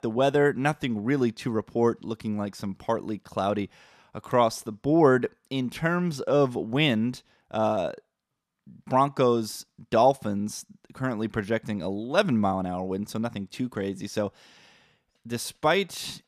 the weather nothing really to report looking like some partly cloudy across the board in terms of wind uh, broncos dolphins currently projecting 11 mile an hour wind so nothing too crazy so despite